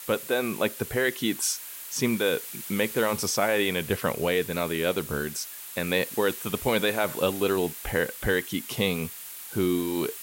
But then, like, the parakeets seem to make their own society in a different way than all the other birds. And they were to the point they have a literal par- parakeet king who